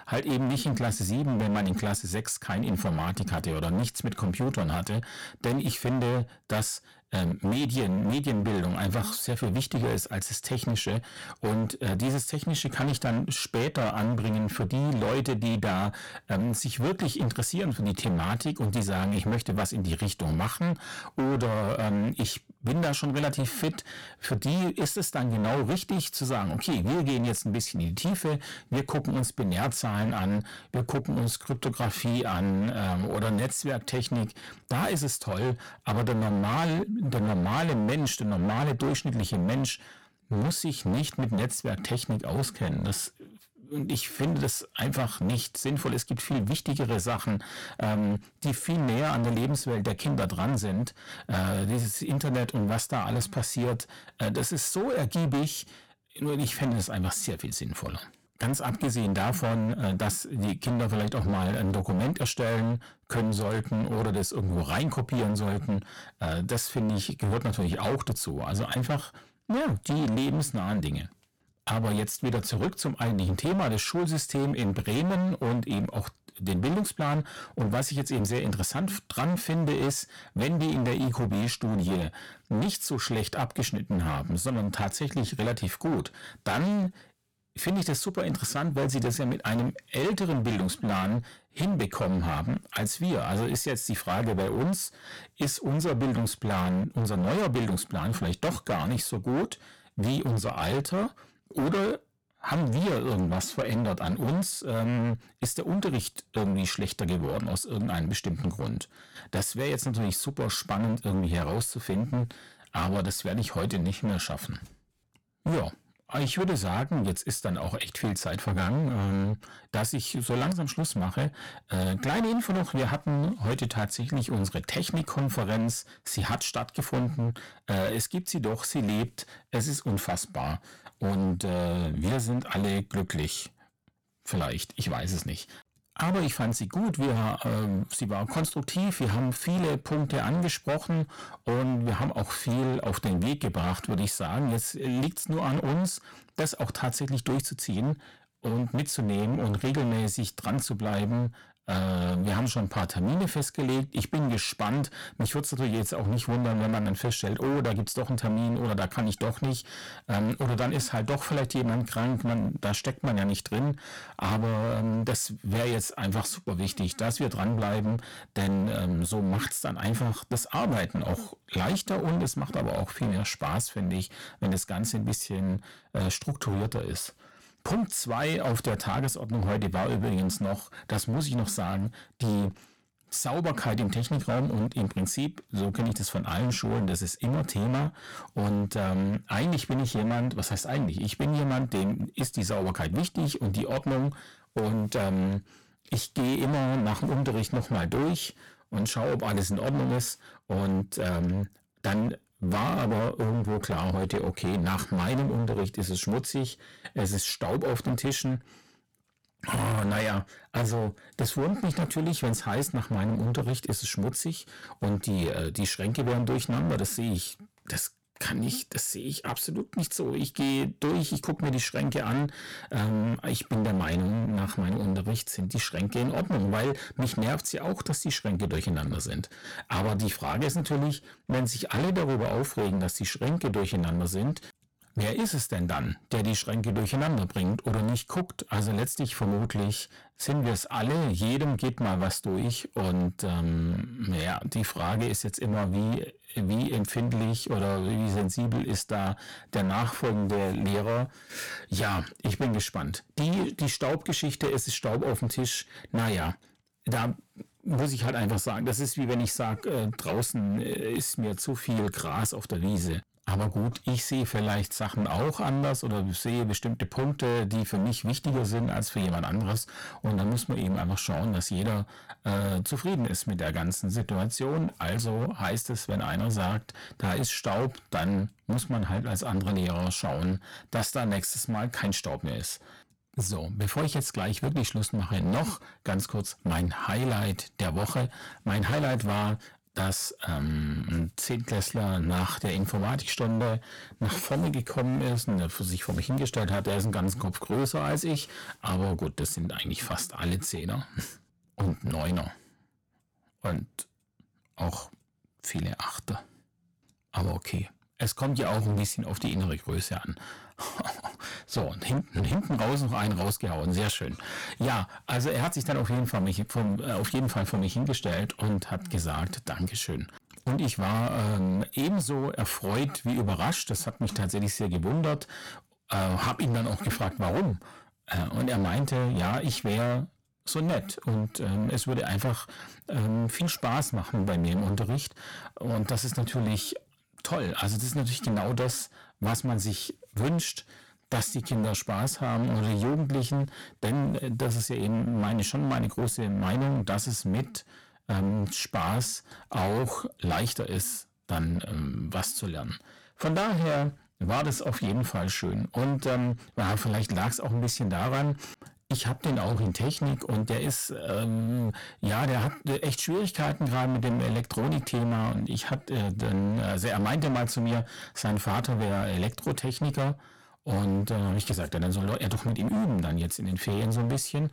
halt eben nicht in Klasse 7, wenn man in Klasse 6 kein Informatik hatte oder nichts mit Computern hatte. Denn ich finde, dass Medien, Medienbildung einfach sehr viel wichtiger ist als das Technische. Und dieses Technische kann ich dann später anbringen für die Leute, die da sich wirklich interessieren für die Thematik und die sagen, ich möchte was in die Richtung machen oder ich bin da schon relativ fit. Für die ist es dann genau richtig zu sagen, okay, wir gehen jetzt ein bisschen in die Tiefe, wir gucken uns Binärzahlen an, wir gucken uns Kryptografie an ähm, oder Netzwerktechnik. Da ist es toll, aber der, normal, der normale Mensch, der normale, durchschnittliche Mensch muss sich nicht mit Netzwerktechnik auskennen. Das und ich finde das einfach nicht sinnvoll. Es gibt viel wichtigere Sachen, die viel näher an der Lebenswelt der Kinder dran sind. Dieses Internet und was da alles passiert. Das ist so ergiebig. Nur ich finde das einfach sehr viel sinnvoller. Ganz abgesehen davon, dass die Kinder vielleicht auch mal ein Dokument erstellen können sollten oder das irgendwo reinkopieren sollten. Das finde ich, gehört natürlich auch dazu. Also einfach ja, die lebensnahen Dinge. Aber jetzt wieder zurück zum eigentlichen Thema, das Schulsystem in Bremen und eben auch den Bildungsplan. Und was ich jetzt eben sehr interessant dran finde, ist, wenn die in der IQB-Studie nicht so schlecht abgeschnitten haben, sondern tatsächlich relativ gut, dann finde ich das super interessant, weil sie das ja mit einem älteren Bildungsplan hinbekommen haben als wir. Also ist jetzt die Frage bei uns: Ist unser Bildungsplan, unser neuer Bildungsplan vielleicht doch gar nicht so gut wie unser Alter? Oder haben wir irgendwas verändert an uns? Ähm, ist der Unterricht irgendwie schlechter geworden aus irgendeinem bestimmten Grund? Das wäre jetzt natürlich super spannend, irgendwie herauszufinden. Aber das werde ich heute nicht mehr schaffen. Ja, ich würde sagen, jetzt ist dann auch echt viel Zeit vergangen, ähm, dass ich so langsam Schluss mache. Äh, kleine Info noch, wir hatten heute tatsächlich unsere Technikkonferenz. Sie hat stattgefunden. Äh, es gibt sie doch, sie lebt. Es ist unfassbar. Und äh, wir sind alle glücklich. Vielleicht, ich weiß es nicht. Aber ich fand sie gut. Wir, äh, sie war konstruktiv. Wir haben viele Punkte angesprochen und wir haben auch viel auf den Weg gebracht, würde ich sagen. Jetzt liegt es nur an uns, das auch tatsächlich durchzuziehen und mitzunehmen und regelmäßig dran zu bleiben. Wir haben schon ein paar Termine festgelegt. Ich bin gespannt. Mich würde es natürlich jetzt auch nicht wundern, wenn man dann feststellt, oh, da gibt es doch einen Termin oder da kann ich doch nicht. Oder dann ist halt doch vielleicht jemand krank, man, da steckt man ja nicht drin. Aber das wäre jetzt einfach super wichtig, dass wir dranbleiben. Denn so macht es dann einfach das Arbeiten auch leichter und es macht aber auch viel mehr Spaß, finde ich, wenn das Ganze ein bisschen strukturierter ist. Punkt 2 auf der Tagesordnung heute war übrigens noch, das muss ich noch sagen, die Sauberkeit im Technikraum und im Prinzip, so kenne ich das von allen Schulen, das ist immer Thema und ähm, eigentlich bin ich jemand, was heißt eigentlich, ich bin jemand, dem ist die Sauberkeit wichtig und die Ordnung und ähm, ich gehe immer nach dem Unterricht nochmal durch und schaue, ob alles in Ordnung ist und ähm, dann... War aber irgendwo klar heute, okay, nach meinem Unterricht ist es schmutzig, es ist Staub auf den Tischen. Oh, naja, also das wurmt mich natürlich, wenn es heißt, nach meinem Unterricht ist es schmutzig und die, die Schränke wären durcheinander, das sehe ich, das... Kann ich, das sehe ich absolut nicht so. Ich gehe durch, ich gucke mir die Schränke an. Ähm, ich bin der Meinung, nach meinem Unterricht sind die Schränke in Ordnung, weil mich nervt es ja auch, dass die Schränke durcheinander sind. Aber die Frage ist natürlich, wenn sich alle darüber aufregen, dass die Schränke durcheinander sind, wer ist es denn dann, der die Schränke durcheinander bringt oder nicht guckt? Also letztlich vermutlich. Sind wir es alle? Jedem geht mal was durch. Und ähm, ja, die Frage ist jetzt immer, wie, wie empfindlich oder wie sensibel ist da der nachfolgende Lehrer? Ja, ich bin gespannt. Die, die Staubgeschichte es ist Staub auf dem Tisch. Naja, da muss ich halt einfach sagen, das ist wie wenn ich sage, äh, draußen ist mir zu viel Gras auf der Wiese. Aber gut, ich sehe vielleicht Sachen auch anders oder sehe bestimmte Punkte, die für mich wichtiger sind als für jemand anderes. Und dann müssen wir eben einfach schauen, dass jeder äh, zufrieden ist mit der ganzen Situation. Also heißt es, wenn einer sagt, da ist Staub, dann muss man halt als andere Lehrer schauen, dass da nächstes Mal kein Staub mehr ist. So, bevor ich jetzt gleich wirklich Schluss mache, noch ganz kurz mein Highlight der Woche. Mein Highlight war dass ähm, ein Zehntklässler nach der Informatikstunde nach vorne gekommen ist und er sich vor mich hingestellt hat, der ist einen ganzen Kopf größer als ich. Aber gut, das sind eigentlich fast alle Zehner und Neuner und auch viele Achter. Aber okay, es kommt ja auch ein bisschen auf die innere Größe an. So, und hinten, hinten raus noch einen rausgehauen. Sehr schön. Ja, also, er hat sich dann auf jeden Fall, mich, vom, auf jeden Fall vor mich hingestellt und hat gesagt: Dankeschön. Und ich war ähm, ebenso erfreut wie überrascht. Das hat mich tatsächlich sehr gewundert. Äh, Habe ihn dann auch gefragt, warum. Äh, und er meinte: Ja, ich wäre so nett und ähm, es würde einfach ähm, viel Spaß machen bei mir im Unterricht. Und das ist natürlich toll. Also, das ist natürlich genau das, was man sich wünscht, dass die Kinder Spaß haben oder die Jugendlichen, denn das ist ja eben meine schon meine große Meinung, dass es mit ähm, Spaß auch leichter ist, dann ähm, was zu lernen. Von daher war das auf jeden Fall schön. Und ähm, war, vielleicht lag es auch ein bisschen daran, ich habe den auch in Technik und der ist, ähm, ja, der hat echt Schwierigkeiten gerade mit dem Elektronikthema. Und ich hatte äh, dann, sehr also er meinte mal zu mir, sein Vater wäre Elektrotechniker. Und da äh, habe ich gesagt, ja, dann soll er doch mit ihm üben, dann jetzt in den Ferien so ein bisschen.